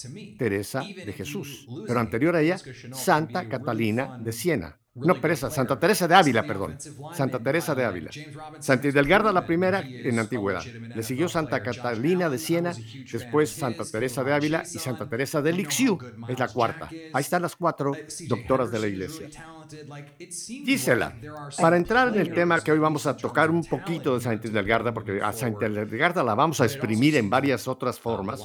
Teresa de Jesús, pero anterior a ella, Santa Catalina de Siena. No, Pereza, Santa Teresa de Ávila, perdón. Santa Teresa de Ávila. Santa Delgarda, la primera en antigüedad. Le siguió Santa Catalina de Siena, después Santa Teresa de Ávila y Santa Teresa de Lixiú, es la cuarta. Ahí están las cuatro doctoras de la iglesia. Gisela, para Ay, entrar tiene. en el tema que hoy vamos a tocar un poquito de del Delgarda, porque a Santa Delgarda la vamos a exprimir en varias otras formas,